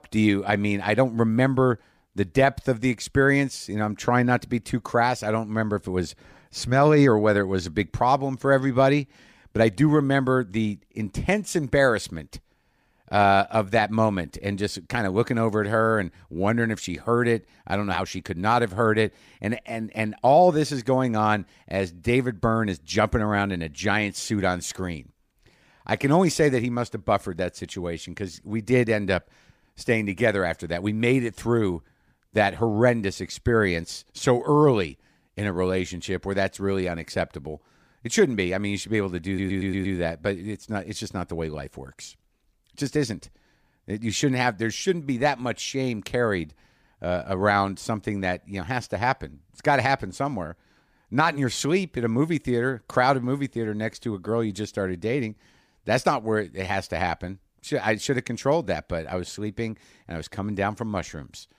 Do you? I mean, I don't remember the depth of the experience. You know, I'm trying not to be too crass. I don't remember if it was smelly or whether it was a big problem for everybody, but I do remember the intense embarrassment. Uh, of that moment and just kind of looking over at her and wondering if she heard it i don't know how she could not have heard it and and and all this is going on as david Byrne is jumping around in a giant suit on screen i can only say that he must have buffered that situation because we did end up staying together after that we made it through that horrendous experience so early in a relationship where that's really unacceptable it shouldn't be i mean you should be able to do that but it's not it's just not the way life works it just isn't You shouldn't have. There shouldn't be that much shame carried uh, around something that you know has to happen. It's got to happen somewhere, not in your sleep at a movie theater, crowded movie theater next to a girl you just started dating. That's not where it has to happen. I should have controlled that, but I was sleeping and I was coming down from mushrooms,